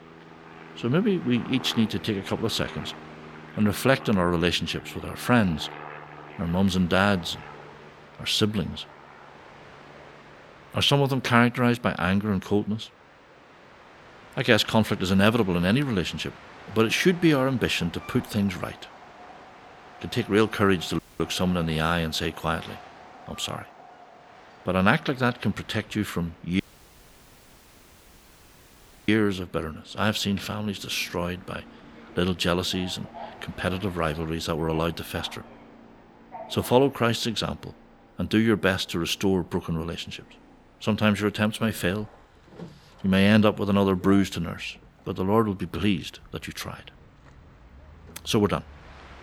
So maybe we each need to take a couple of seconds and reflect on our relationships with our friends, our mums and dads, our siblings. Are some of them characterised by anger and coldness? I guess conflict is inevitable in any relationship, but it should be our ambition to put things right. It can take real courage to look someone in the eye and say quietly, I'm sorry. But an act like that can protect you from years of bitterness. I have seen families destroyed by little jealousies and competitive rivalries that were allowed to fester. So follow Christ's example and do your best to restore broken relationships. Sometimes your attempts may fail. You may end up with another bruise to nurse, but the Lord will be pleased that you tried. So we're done.